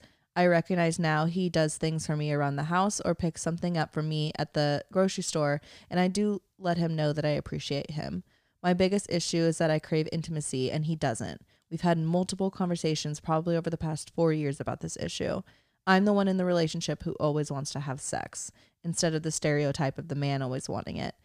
I recognize now he does things for me around the house or picks something up for me at the grocery store, and I do let him know that I appreciate him. My biggest issue is that I crave intimacy, and he doesn't. We've had multiple conversations probably over the past four years about this issue. I'm the one in the relationship who always wants to have sex instead of the stereotype of the man always wanting it.